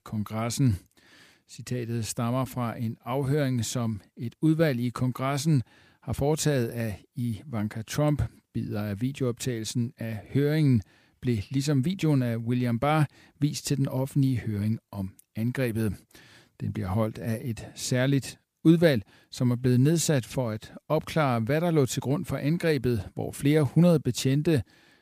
kongressen. Citatet stammer fra en afhøring, som et udvalg i kongressen har foretaget af Ivanka Trump, bider af videooptagelsen af høringen, blev ligesom videoen af William Barr vist til den offentlige høring om angrebet. Den bliver holdt af et særligt Udvalg, som er blevet nedsat for at opklare, hvad der lå til grund for angrebet, hvor flere hundrede betjente